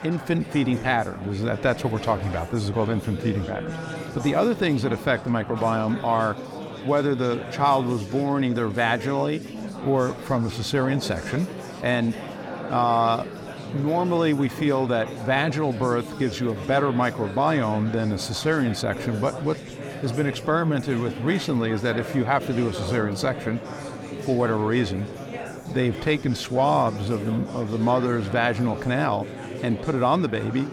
infant feeding pattern. Is that, that's what we're talking about. This is called infant feeding patterns. But the other things that affect the microbiome are whether the child was born either vaginally or from a cesarean section. And uh, normally we feel that vaginal birth gives you a better microbiome than a cesarean section. But what has been experimented with recently is that if you have to do a cesarean section for whatever reason, they've taken swabs of the, of the mother's vaginal canal and put it on the baby.